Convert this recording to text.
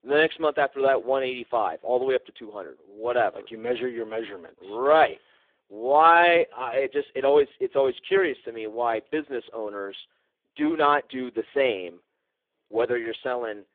And the next month after that, one eighty-five, all the way up to two hundred, whatever. Like you measure your measurements, right? Why? I just it always it's always curious to me why business owners do not do the same, whether you're selling